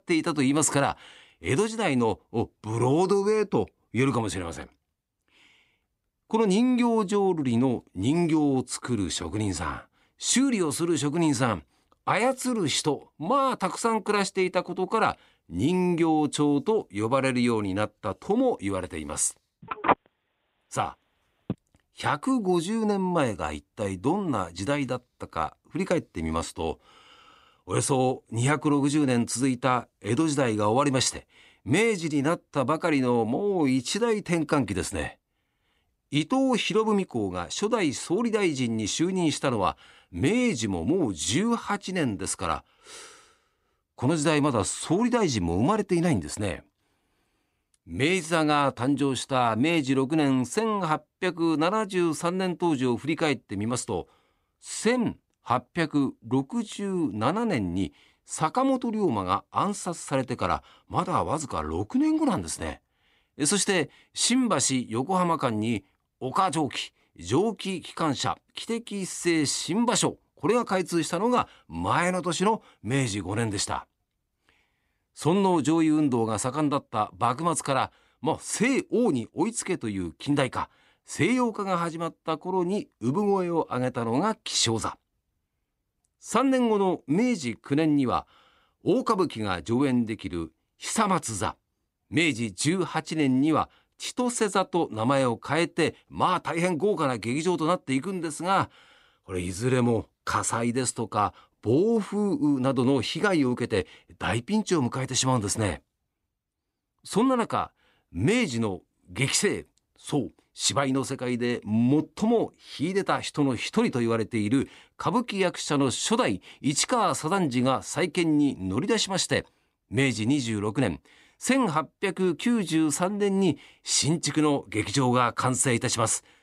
ていたと言いますから、江戸時代のブロードウェイと言えるかもしれません。この人形浄瑠璃の人形を作る職人さん、修理をする職人さん、操る人、まあたくさん暮らしていたことから人形町と呼ばれるようになったとも言われています。さあ、150年前が一体どんな時代だったか振り返ってみますと、およそ260年続いた江戸時代が終わりまして、明治になったばかりのもう一大転換期ですね。伊藤博文公が初代総理大臣に就任したのは、明治ももう18年ですから、この時代まだ総理大臣も生まれていないんですね。明治座が誕生した明治6年1873年当時を振り返ってみますと、867年に坂本龍馬が暗殺されてからまだわずか6年後なんですね。そして新橋横浜間に丘蒸気蒸気機関車奇跡一新場所、これが開通したのが前の年の明治5年でした。尊王上位運動が盛んだった幕末から聖王、まあ、に追いつけという近代化、西洋化が始まった頃に産声を上げたのが希少座。三年後の明治九年には、大歌舞伎が上演できる久松座。明治十八年には千歳座と名前を変えて、まあ大変豪華な劇場となっていくんですが、これいずれも火災ですとか暴風などの被害を受けて大ピンチを迎えてしまうんですね。そんな中、明治の激戦。そう、芝居の世界で最も秀でた人の一人と言われている歌舞伎役者の初代市川佐丹寺が再建に乗り出しまして、明治26年1893年に新築の劇場が完成いたします